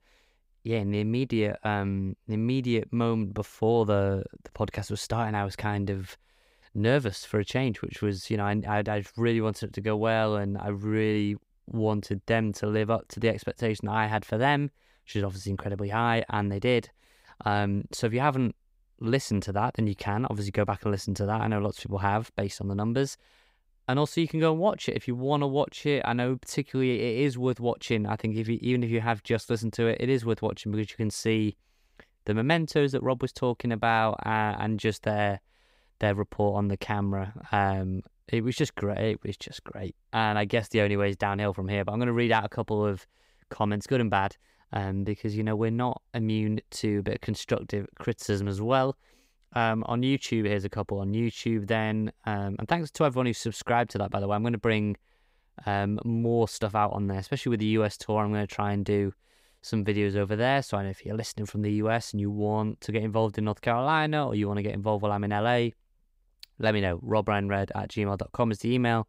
yeah, in the immediate um, the immediate moment before the the podcast was starting, I was kind of nervous for a change, which was you know I, I really wanted it to go well, and I really wanted them to live up to the expectation that I had for them which is obviously incredibly high and they did um so if you haven't listened to that then you can obviously go back and listen to that I know lots of people have based on the numbers and also you can go and watch it if you want to watch it I know particularly it is worth watching I think if you, even if you have just listened to it it is worth watching because you can see the mementos that Rob was talking about uh, and just their their report on the camera um it was just great. It was just great, and I guess the only way is downhill from here. But I'm going to read out a couple of comments, good and bad, um, because you know we're not immune to a bit of constructive criticism as well. Um, on YouTube, here's a couple on YouTube. Then, um, and thanks to everyone who's subscribed to that. By the way, I'm going to bring um more stuff out on there, especially with the US tour. I'm going to try and do some videos over there. So, I know if you're listening from the US and you want to get involved in North Carolina, or you want to get involved while I'm in LA. Let me know, robryanred at gmail.com is the email